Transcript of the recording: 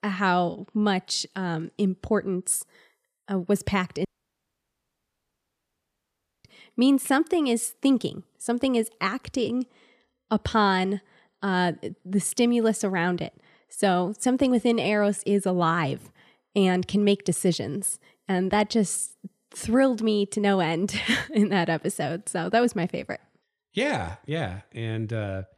how much um, importance uh, was packed into means something is thinking, something is acting upon uh, the stimulus around it. So something within Eros is alive and can make decisions. And that just thrilled me to no end in that episode. So that was my favorite. Yeah, yeah. And